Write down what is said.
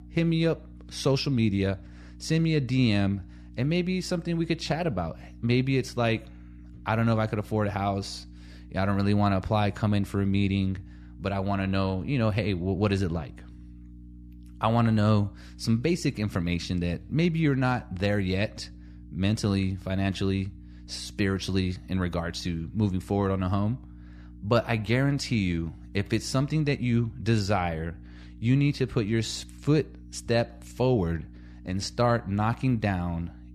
Hit me up social media, send me a DM and maybe something we could chat about. Maybe it's like I don't know if I could afford a house. I don't really want to apply, come in for a meeting, but I want to know, you know, hey, well, what is it like? I want to know some basic information that maybe you're not there yet mentally, financially spiritually in regards to moving forward on a home. But I guarantee you if it's something that you desire, you need to put your foot step forward and start knocking down